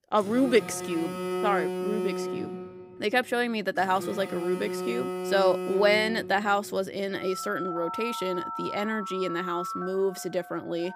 A Rubik's cube. Sorry, Rubik's cube. They kept showing me that the house was like a Rubik's Cube. So, when the house was in a certain rotation, the energy in the house moves differently,